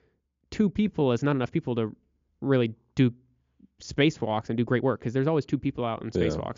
two people is not enough people to really do spacewalks and do great work because there's always two people out in